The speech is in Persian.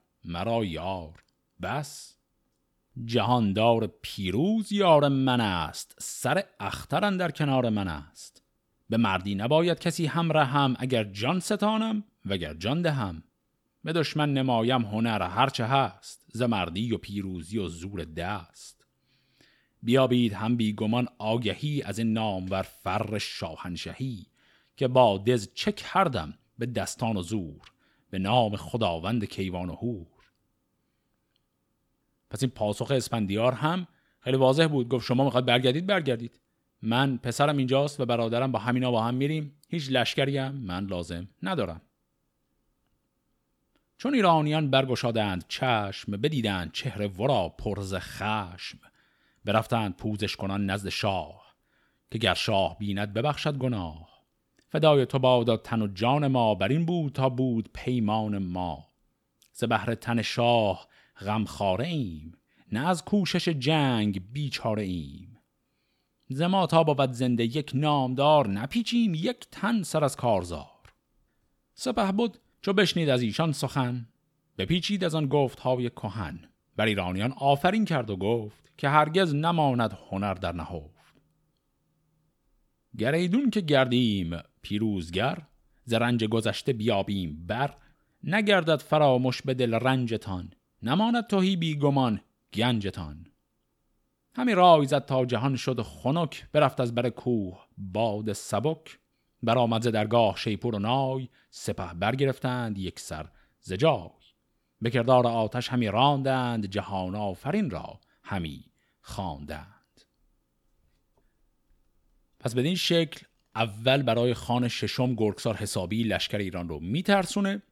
مرا یار بس جهاندار پیروز یار من است سر اختر در کنار من است به مردی نباید کسی هم رحم اگر جان ستانم وگر جان دهم به دشمن نمایم هنر هرچه هست زه مردی و پیروزی و زور دست بیابید هم بیگمان آگهی از این نام نامور فر شاهنشهی که با دز چه کردم به دستان و زور به نام خداوند کیوان و هور پس این پاسخ اسپندیار هم خیلی واضح بود گفت شما میخواد برگردید برگردید من پسرم اینجاست و برادرم با همینا با هم میریم هیچ لشکری من لازم ندارم چون ایرانیان برگشادند چشم بدیدند چهره ورا پرز خشم برفتند پوزش کنان نزد شاه که گر شاه بیند ببخشد گناه فدای تو بادا تن و جان ما بر این بود تا بود پیمان ما ز تن شاه غم ایم نه از کوشش جنگ بیچاره ایم ز ما تا بود زنده یک نامدار نپیچیم یک تن سر از کارزار سپه بود چو بشنید از ایشان سخن بپیچید از آن گفت های کهن بر ایرانیان آفرین کرد و گفت که هرگز نماند هنر در نهفت ایدون که گردیم پیروزگر ز رنج گذشته بیابیم بر نگردد فراموش به دل رنجتان نماند توهی بیگمان گنجتان همی رای زد تا جهان شد خنک برفت از بر کوه باد سبک برآمد آمد ز درگاه شیپور و نای سپه برگرفتند یک سر زجای بکردار آتش همی راندند جهان آفرین را همی خواندند پس بدین شکل اول برای خانه ششم گرگسار حسابی لشکر ایران رو میترسونه